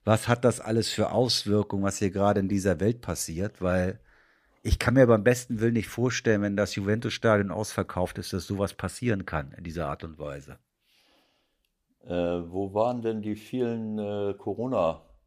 was hat das alles für Auswirkungen, was hier gerade in dieser Welt passiert? Weil ich kann mir beim besten Willen nicht vorstellen, wenn das Juventusstadion ausverkauft ist, dass sowas passieren kann in dieser Art und Weise. Äh, wo waren denn die vielen äh,